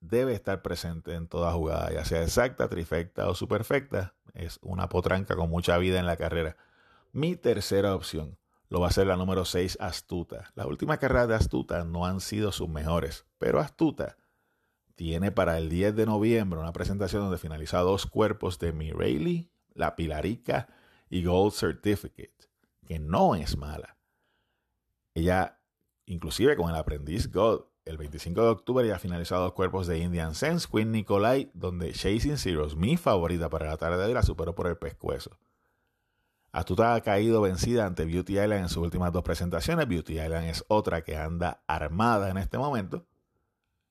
debe estar presente en toda jugada, ya sea exacta, trifecta o superfecta. Es una potranca con mucha vida en la carrera. Mi tercera opción lo va a ser la número 6, Astuta. Las últimas carreras de Astuta no han sido sus mejores, pero Astuta tiene para el 10 de noviembre una presentación donde finaliza dos cuerpos de Miraili, la Pilarica y Gold Certificate que no es mala ella inclusive con el aprendiz Gold el 25 de octubre ya ha finalizado cuerpos de Indian Sense Queen nikolai donde Chasing Zero es mi favorita para la tarde de hoy la superó por el pescuezo Astuta ha caído vencida ante Beauty Island en sus últimas dos presentaciones Beauty Island es otra que anda armada en este momento